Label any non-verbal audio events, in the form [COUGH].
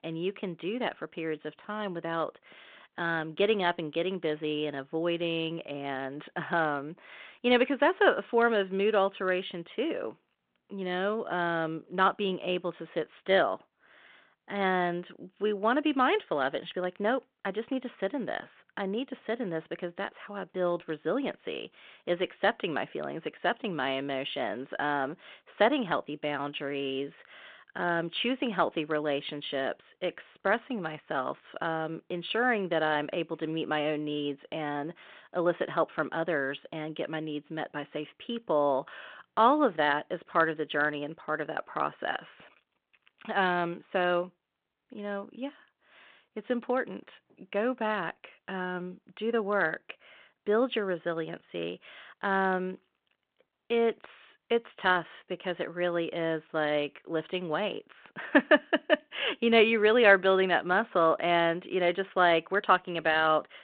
and you can do that for periods of time without um, getting up and getting busy and avoiding and um, you know because that's a, a form of mood alteration too, you know, um, not being able to sit still, and we want to be mindful of it and just be like, nope, I just need to sit in this. I need to sit in this because that's how I build resiliency: is accepting my feelings, accepting my emotions, um, setting healthy boundaries. Um, choosing healthy relationships, expressing myself, um, ensuring that I'm able to meet my own needs and elicit help from others and get my needs met by safe people. All of that is part of the journey and part of that process. Um, so, you know, yeah, it's important. Go back, um, do the work, build your resiliency. Um, it's it's tough because it really is like lifting weights. [LAUGHS] you know, you really are building that muscle and you know just like we're talking about